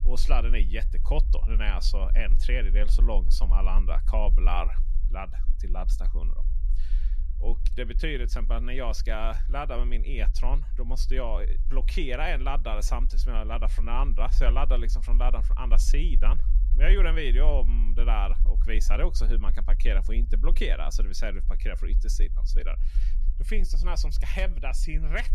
Och sladden är jättekort. Då. Den är alltså en tredjedel så lång som alla andra kablar. Ladd till Laddstationer. Då. Och det betyder till exempel att när jag ska ladda med min E-tron. Då måste jag blockera en laddare samtidigt som jag laddar från den andra. Så jag laddar liksom från laddaren från andra sidan. Jag gjorde en video om det där och visade också hur man kan parkera för att inte blockera. Alltså det vill säga att du parkerar från yttersidan och så vidare. Då finns det sådana som ska hävda sin